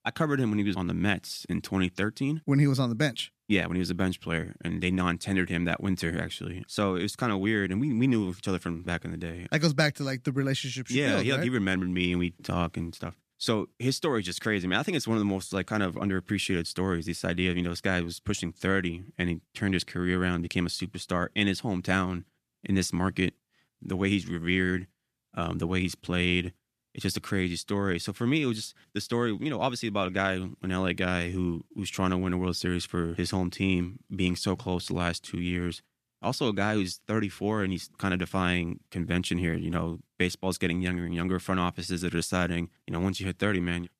I covered him when he was on the Mets in 2013. When he was on the bench. Yeah, when he was a bench player, and they non-tendered him that winter. Actually, so it was kind of weird, and we, we knew each other from back in the day. That goes back to like the relationship. Yeah, skills, he, like, right? he remembered me, and we talk and stuff. So his story is just crazy. I Man, I think it's one of the most like kind of underappreciated stories. This idea of you know this guy was pushing 30 and he turned his career around, became a superstar in his hometown in this market, the way he's revered, um, the way he's played, it's just a crazy story. So for me, it was just the story, you know, obviously about a guy, an LA guy who was trying to win a World Series for his home team being so close the last two years. Also a guy who's 34 and he's kind of defying convention here, you know, baseball's getting younger and younger, front offices are deciding, you know, once you hit 30, man,